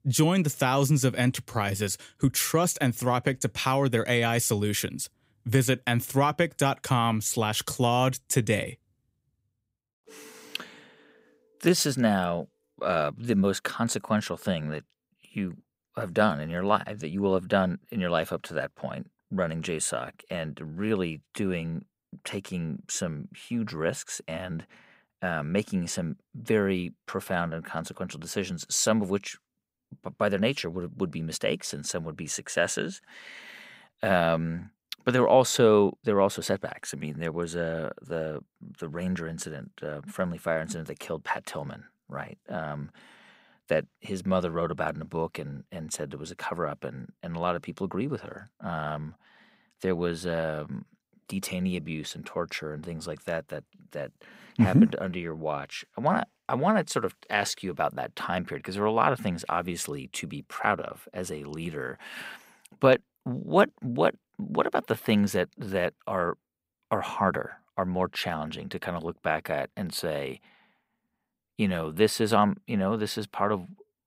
Join the thousands of enterprises who trust Anthropic to power their AI solutions. Visit anthropic.com slash Claude today. This is now uh, the most consequential thing that you have done in your life, that you will have done in your life up to that point, running JSOC and really doing, taking some huge risks and… Um, making some very profound and consequential decisions, some of which, b- by their nature, would would be mistakes, and some would be successes. Um, but there were also there were also setbacks. I mean, there was a, the the Ranger incident, a friendly fire incident that killed Pat Tillman, right? Um, that his mother wrote about in a book and, and said there was a cover up, and and a lot of people agree with her. Um, there was a, detainee abuse and torture and things like that that that mm-hmm. happened under your watch. I wanna I wanna sort of ask you about that time period, because there are a lot of things obviously to be proud of as a leader. But what what what about the things that that are are harder, are more challenging to kind of look back at and say, you know, this is on um, you know, this is part of